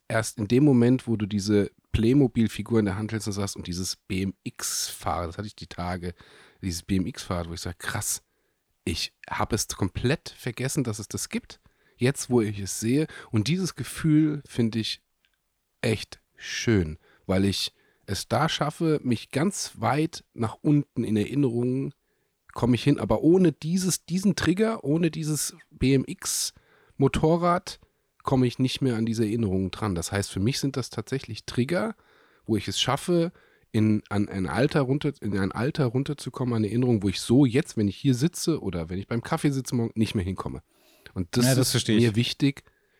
erst in dem Moment, wo du diese Playmobil-Figur in der Hand hältst und sagst, und dieses BMX-Fahrrad, das hatte ich die Tage, dieses BMX-Fahrrad, wo ich sage, krass, ich habe es komplett vergessen, dass es das gibt, jetzt, wo ich es sehe. Und dieses Gefühl finde ich echt schön, weil ich es da schaffe, mich ganz weit nach unten in Erinnerungen zu Komme ich hin, aber ohne dieses, diesen Trigger, ohne dieses BMX-Motorrad, komme ich nicht mehr an diese Erinnerungen dran. Das heißt, für mich sind das tatsächlich Trigger, wo ich es schaffe, in, an, ein, Alter runter, in ein Alter runterzukommen, an Erinnerung, wo ich so jetzt, wenn ich hier sitze oder wenn ich beim Kaffee sitze morgen, nicht mehr hinkomme. Und das, ja, das ist verstehe ich. mir wichtig.